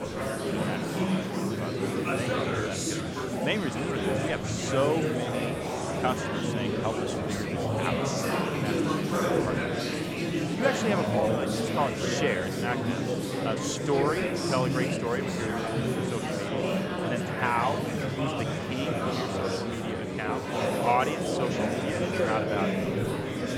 you flew to Nashville and recorded with us. Thank you for doing that because the main reason we want to do it is we have so many customers saying, "Help us figure this out," and that's the reason that we partnered with you. But you actually have a formula, and you just call it Share. It's an acronym: uh, Story. Tell a great story with your, your with your social media, and then How. Who's the king of your social media account? Audience. Social media. It's not about you.